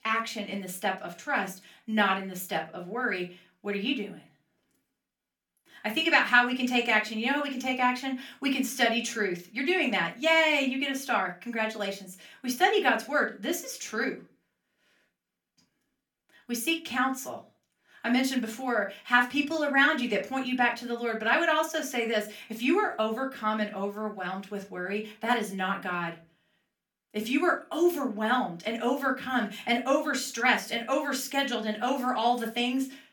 action in the step of trust, not in the step of worry. What are you doing? I think about how we can take action. You know how we can take action? We can study truth. You're doing that. Yay, you get a star. Congratulations. We study God's word, this is true. We seek counsel. I mentioned before have people around you that point you back to the Lord but I would also say this if you are overcome and overwhelmed with worry that is not God if you are overwhelmed and overcome and overstressed and overscheduled and over all the things